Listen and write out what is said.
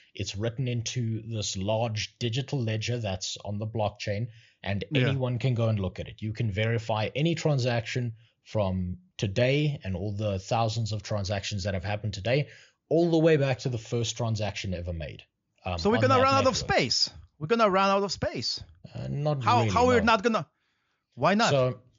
it's written into this large digital ledger that's on the blockchain, and yeah. anyone can go and look at it. You can verify any transaction from today and all the thousands of transactions that have happened today, all the way back to the first transaction ever made. Um, so we're gonna run network. out of space. We're gonna run out of space. Uh, not how really, how not- we're not gonna. Why not? So